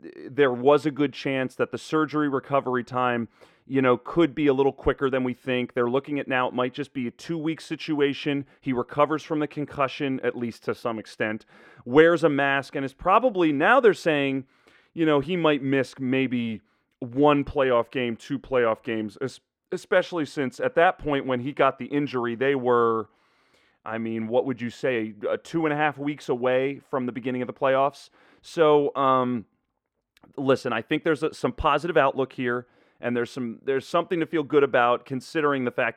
there was a good chance that the surgery recovery time, you know, could be a little quicker than we think. They're looking at now; it might just be a two-week situation. He recovers from the concussion at least to some extent, wears a mask, and is probably now they're saying, you know, he might miss maybe one playoff game, two playoff games, especially since at that point when he got the injury, they were i mean what would you say a two and a half weeks away from the beginning of the playoffs so um, listen i think there's a, some positive outlook here and there's some there's something to feel good about considering the